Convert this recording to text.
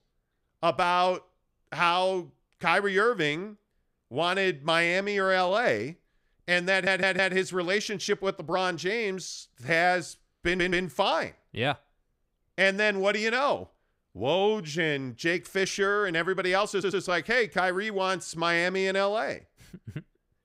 about how Kyrie Irving wanted Miami or LA and that his relationship with LeBron James has been fine. Yeah. And then what do you know? Woj and Jake Fisher and everybody else is like, Hey, Kyrie wants Miami and LA.